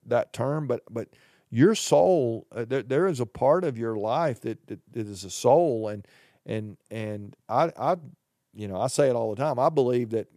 that term. But, but your soul, uh, there, there is a part of your life that, that, that is a soul, and and and I I. You know, I say it all the time. I believe that